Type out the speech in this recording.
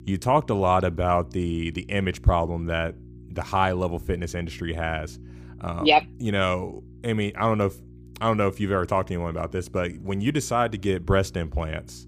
You talked a lot about the the image problem that the high level fitness industry has. Um, yep. You know, I mean, I don't know if I don't know if you've ever talked to anyone about this, but when you decide to get breast implants